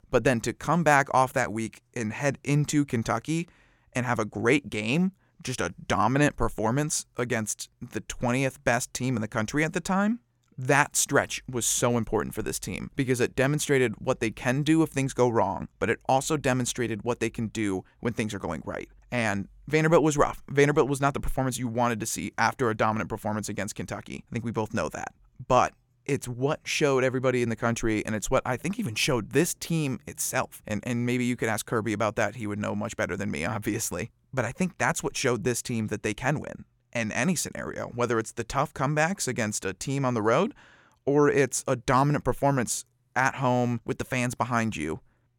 but then to come back off that week and head into Kentucky and have a great game. Just a dominant performance against the 20th best team in the country at the time. That stretch was so important for this team because it demonstrated what they can do if things go wrong, but it also demonstrated what they can do when things are going right. And Vanderbilt was rough. Vanderbilt was not the performance you wanted to see after a dominant performance against Kentucky. I think we both know that. But it's what showed everybody in the country, and it's what I think even showed this team itself. and and maybe you could ask Kirby about that. he would know much better than me, obviously. But I think that's what showed this team that they can win in any scenario, whether it's the tough comebacks against a team on the road or it's a dominant performance at home with the fans behind you.